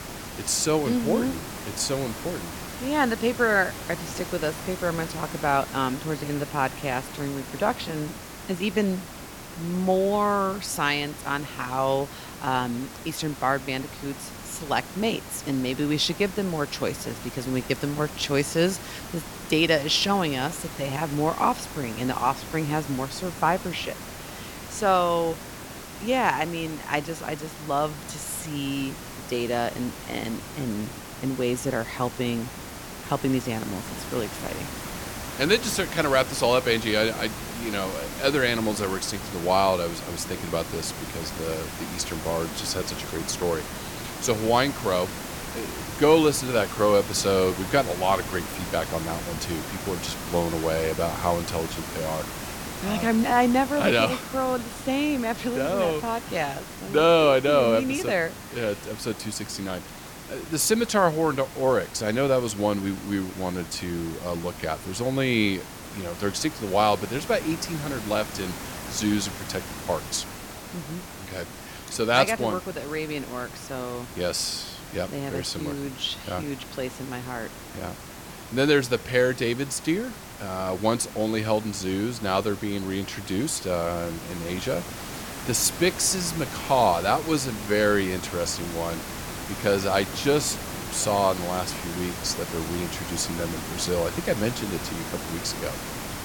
it's so important mm-hmm. it's so important yeah and the paper if you stick with us the paper i'm going to talk about um towards the end of the podcast during reproduction is even more science on how um, eastern barred bandicoots select mates and maybe we should give them more choices because when we give them more choices the data is showing us that they have more offspring and the offspring has more survivorship so yeah i mean i just i just love to see the data and and and in, in ways that are helping helping these animals it's really exciting and then just to kind of wrap this all up, Angie. I, I, you know, other animals that were extinct in the wild. I was, I was thinking about this because the the Eastern bard just had such a great story. So Hawaiian crow, go listen to that crow episode. We've gotten a lot of great feedback on that one too. People are just blown away about how intelligent they are. Uh, I'm like I'm, I never I a crow the same after listening to that podcast. I'm no, like, I know. Me episode, neither. Yeah, episode two sixty nine, uh, the scimitar horned oryx. I know that was one we, we wanted to uh, look at. There's only you know they're extinct in the wild, but there's about eighteen hundred left in zoos and protected parks. Mm-hmm. Okay, so that's one. I got one. to work with the Arabian orcs, So yes, yeah, they have Very a similar. huge, yeah. huge place in my heart. Yeah. And then there's the Pear David's Deer, uh, once only held in zoos. Now they're being reintroduced uh, in, in Asia. The Spix's Macaw, that was a very interesting one because I just saw in the last few weeks that they're reintroducing them in Brazil. I think I mentioned it to you a couple of weeks ago